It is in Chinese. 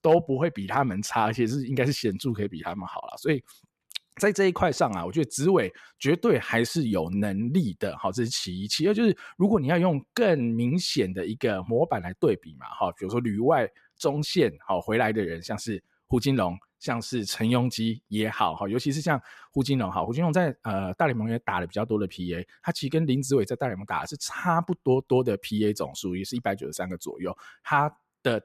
都不会比他们差，而且是应该是显著可以比他们好了。所以在这一块上啊，我觉得志伟绝对还是有能力的，好，这是其一。其二就是，如果你要用更明显的一个模板来对比嘛，哈，比如说旅外。中线好、哦、回来的人，像是胡金龙，像是陈庸基也好、哦、尤其是像胡金龙，好、哦、胡金龙在呃大联盟也打了比较多的 PA，他其实跟林子伟在大联盟打的是差不多多的 PA 总数，也是一百九十三个左右。他的